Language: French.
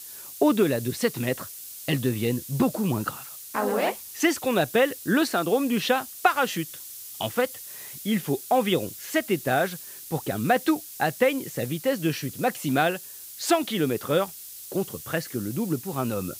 au-delà de sept mètres, elles deviennent beaucoup moins graves. Ah ouais? C'est ce qu'on appelle le syndrome du chat parachute. En fait, il faut environ 7 étages pour qu'un matou atteigne sa vitesse de chute maximale 100 km/h contre presque le double pour un homme.